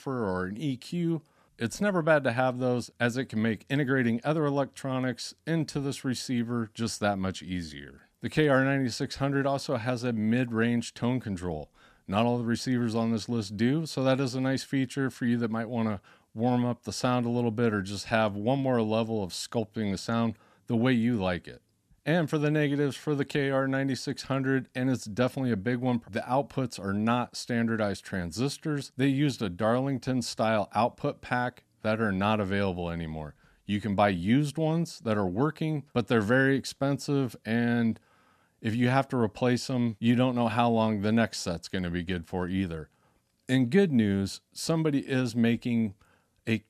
or an EQ. It's never bad to have those as it can make integrating other electronics into this receiver just that much easier. The KR9600 also has a mid range tone control. Not all the receivers on this list do, so that is a nice feature for you that might want to warm up the sound a little bit or just have one more level of sculpting the sound the way you like it. And for the negatives for the KR9600, and it's definitely a big one. The outputs are not standardized transistors. They used a Darlington style output pack that are not available anymore. You can buy used ones that are working, but they're very expensive. And if you have to replace them, you don't know how long the next set's going to be good for either. In good news, somebody is making a